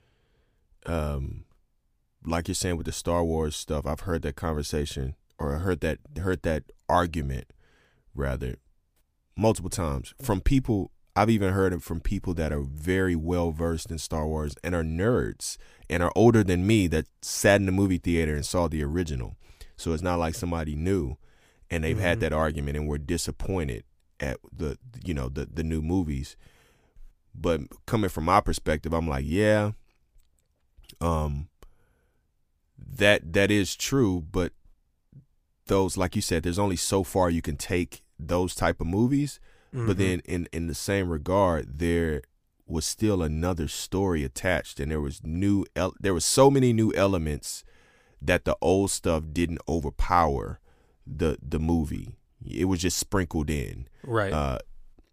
Um, like you're saying with the Star Wars stuff, I've heard that conversation or I heard that heard that argument rather multiple times from people I've even heard it from people that are very well versed in Star Wars and are nerds and are older than me that sat in the movie theater and saw the original. So it's not like somebody knew and they've mm-hmm. had that argument and were disappointed at the you know, the, the new movies. But coming from my perspective, I'm like, yeah. Um. That that is true, but those, like you said, there's only so far you can take those type of movies. Mm-hmm. But then, in in the same regard, there was still another story attached, and there was new. There was so many new elements that the old stuff didn't overpower the the movie. It was just sprinkled in, right. Uh,